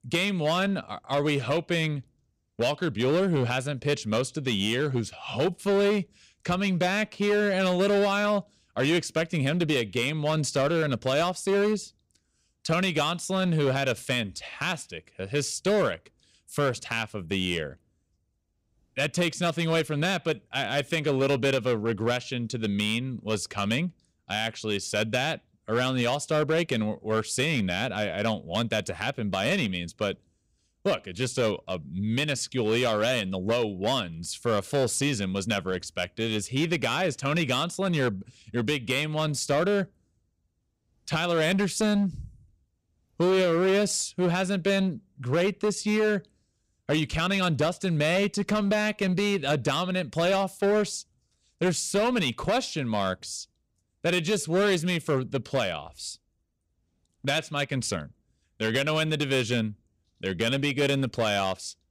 game one, are we hoping Walker Bueller, who hasn't pitched most of the year, who's hopefully coming back here in a little while, are you expecting him to be a game one starter in a playoff series? Tony Gonsolin, who had a fantastic, a historic first half of the year, that takes nothing away from that, but I, I think a little bit of a regression to the mean was coming. I actually said that around the All-Star break, and we're seeing that. I, I don't want that to happen by any means, but look, just a, a minuscule ERA in the low ones for a full season was never expected. Is he the guy? Is Tony Gonsolin your your big Game One starter? Tyler Anderson, Julio Urias, who hasn't been great this year. Are you counting on Dustin May to come back and be a dominant playoff force? There's so many question marks that it just worries me for the playoffs. That's my concern. They're going to win the division. They're going to be good in the playoffs,